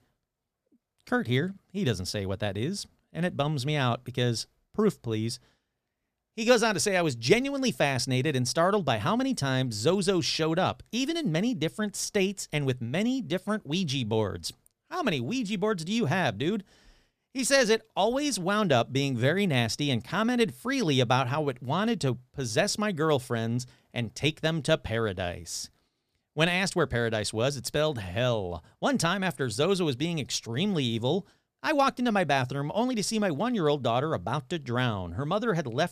kurt here he doesn't say what that is and it bums me out because proof please. he goes on to say i was genuinely fascinated and startled by how many times zozo showed up even in many different states and with many different ouija boards how many ouija boards do you have dude. He says it always wound up being very nasty and commented freely about how it wanted to possess my girlfriends and take them to paradise. When I asked where paradise was, it spelled hell. One time after Zozo was being extremely evil, I walked into my bathroom only to see my one year old daughter about to drown. Her mother had